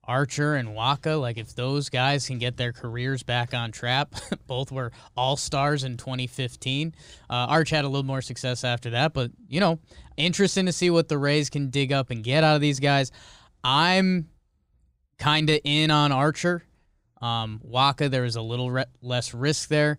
archer and waka like if those guys can get their careers back on track both were all stars in 2015 uh, Arch had a little more success after that but you know interesting to see what the rays can dig up and get out of these guys i'm kinda in on archer um, waka there is a little re- less risk there